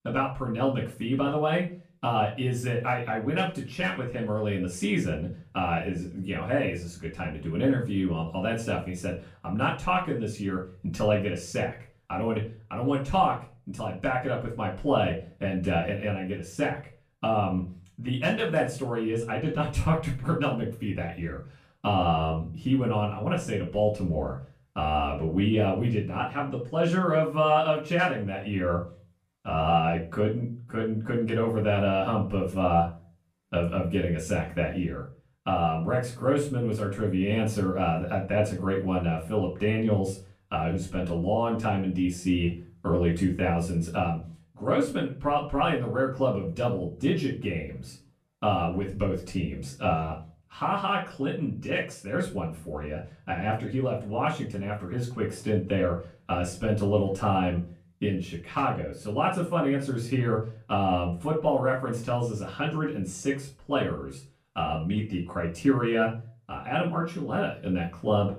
about Pernell McPhee, by the way. Uh, is that I, I went up to chat with him early in the season? Uh, is you know, hey, is this a good time to do an interview? All, all that stuff. And he said, "I'm not talking this year until I get a sack. I don't, want to, I don't want to talk until I back it up with my play and uh, and, and I get a sack." Um, the end of that story is, I did not talk to Burnell McPhee that year. Um, he went on, I want to say to Baltimore, uh, but we uh, we did not have the pleasure of uh, of chatting that year. I uh, couldn't couldn't couldn't get over that uh, hump of, uh, of of getting a sack that year. Um, Rex Grossman was our trivia answer uh, th- that's a great one uh Philip Daniels uh, who spent a long time in DC early 2000s. Um, Grossman pro- probably in the rare club of double digit games uh, with both teams. Uh haha Clinton Dix, there's one for you. Uh, after he left Washington after his quick stint there uh, spent a little time in Chicago. So lots of fun answers here. Um, football reference tells us 106 players uh, meet the criteria. Uh, Adam Archuleta in that club